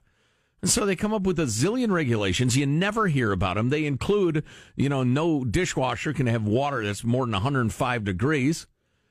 And so they come up with a zillion regulations. You never hear about them. They include, you know, no dishwasher can have water that's more than 105 degrees.